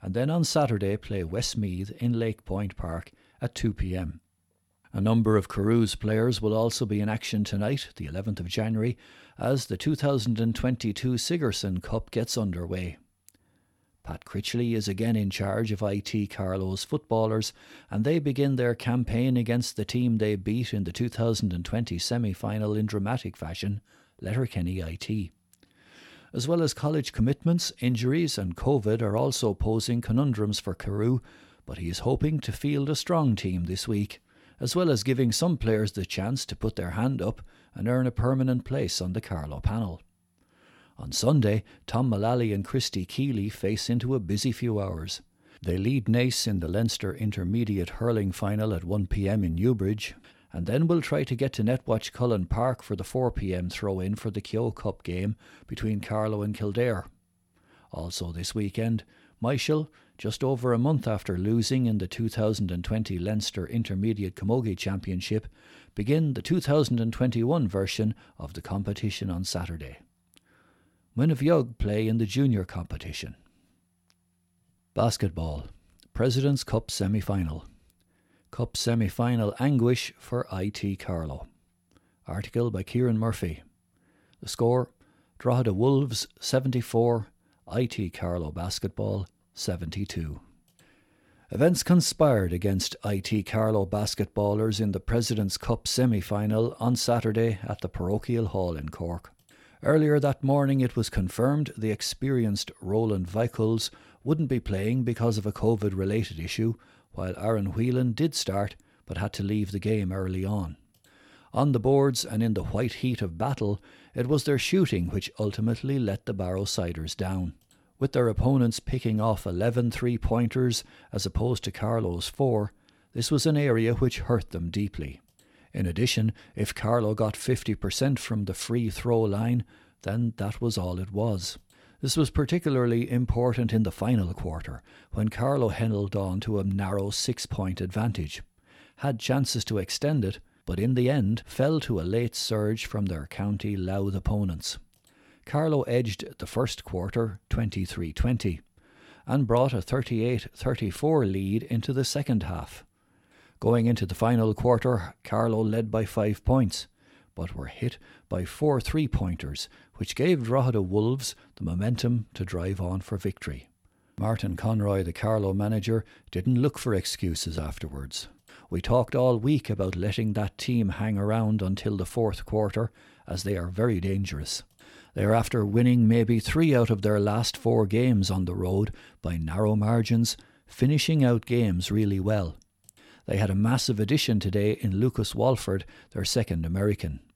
and then on saturday play westmeath in lake point park at 2pm a number of Carew's players will also be in action tonight the 11th of january as the 2022 sigerson cup gets underway Pat Critchley is again in charge of IT Carlo's footballers, and they begin their campaign against the team they beat in the 2020 semi final in dramatic fashion, Letterkenny IT. As well as college commitments, injuries, and COVID are also posing conundrums for Carew, but he is hoping to field a strong team this week, as well as giving some players the chance to put their hand up and earn a permanent place on the Carlo panel. On Sunday, Tom Mullally and Christy Keeley face into a busy few hours. They lead Nace in the Leinster Intermediate Hurling Final at 1pm in Newbridge, and then will try to get to Netwatch Cullen Park for the 4pm throw in for the Keogh Cup game between Carlow and Kildare. Also this weekend, Michel, just over a month after losing in the 2020 Leinster Intermediate Camogie Championship, begin the 2021 version of the competition on Saturday. Win of Yug play in the junior competition. Basketball. President's Cup semi final. Cup semi final anguish for IT Carlo. Article by Kieran Murphy. The score Drogheda Wolves 74, IT Carlo Basketball 72. Events conspired against IT Carlo basketballers in the President's Cup semi final on Saturday at the Parochial Hall in Cork. Earlier that morning, it was confirmed the experienced Roland Vichels wouldn't be playing because of a COVID-related issue, while Aaron Whelan did start but had to leave the game early on. On the boards and in the white heat of battle, it was their shooting which ultimately let the Barrow Siders down, with their opponents picking off eleven three-pointers as opposed to Carlos' four. This was an area which hurt them deeply. In addition, if Carlo got 50% from the free throw line, then that was all it was. This was particularly important in the final quarter, when Carlo handled on to a narrow six point advantage, had chances to extend it, but in the end fell to a late surge from their County Louth opponents. Carlo edged the first quarter 23 20, and brought a 38 34 lead into the second half. Going into the final quarter, Carlo led by five points, but were hit by four three pointers, which gave Drogheda Wolves the momentum to drive on for victory. Martin Conroy, the Carlo manager, didn't look for excuses afterwards. We talked all week about letting that team hang around until the fourth quarter, as they are very dangerous. They are after winning maybe three out of their last four games on the road by narrow margins, finishing out games really well. They had a massive addition today in Lucas Walford, their second American.